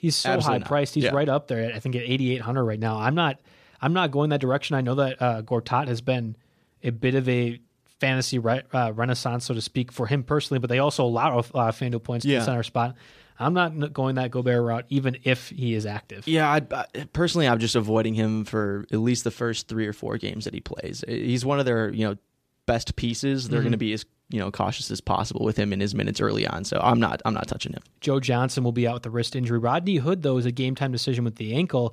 so Absolutely high not. priced. He's yeah. right up there. At, I think at eighty eight hundred right now. I'm not. I'm not going that direction. I know that uh, Gortat has been a bit of a fantasy re- uh, renaissance, so to speak, for him personally. But they also allow a lot uh, of Fanduel points in yeah. the center spot. I'm not going that Gobert route, even if he is active. Yeah, I'd I, personally, I'm just avoiding him for at least the first three or four games that he plays. He's one of their you know best pieces. They're mm-hmm. going to be as you know, cautious as possible with him in his minutes early on. So I'm not, I'm not touching him. Joe Johnson will be out with the wrist injury. Rodney Hood, though, is a game time decision with the ankle.